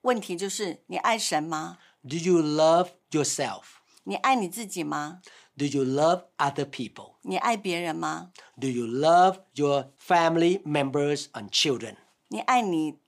问题就是你爱神吗？Do you love yourself? 你爱你自己吗？Do you love other people? 你爱别人吗？Do you love your family members and children? 你爱你